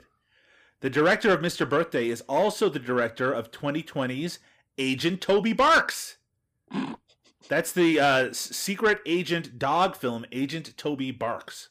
The director of Mr. Birthday is also the director of 2020's Agent Toby Barks. That's the uh, secret agent dog film, Agent Toby Barks,